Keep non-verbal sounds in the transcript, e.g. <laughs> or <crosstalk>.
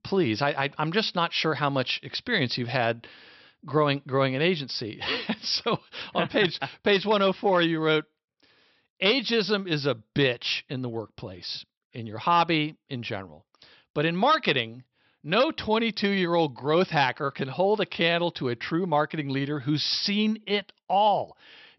Please, I, I, I'm just not sure how much experience you've had growing growing an agency. <laughs> so on page <laughs> page 104, you wrote, "Ageism is a bitch in the workplace, in your hobby, in general, but in marketing, no 22 year old growth hacker can hold a candle to a true marketing leader who's seen it all: